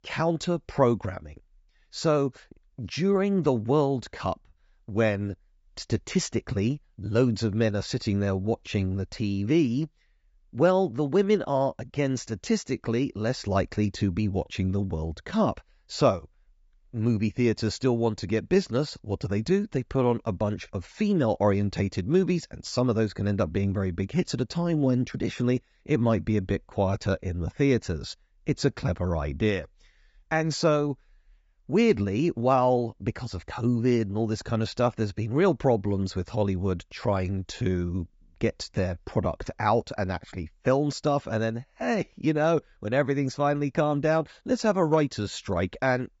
counter programming. So during the World Cup, when statistically loads of men are sitting there watching the TV, well, the women are again statistically less likely to be watching the World Cup. So movie theaters still want to get business what do they do they put on a bunch of female orientated movies and some of those can end up being very big hits at a time when traditionally it might be a bit quieter in the theaters it's a clever idea and so weirdly while because of covid and all this kind of stuff there's been real problems with hollywood trying to Get their product out and actually film stuff, and then, hey, you know, when everything's finally calmed down, let's have a writer's strike. And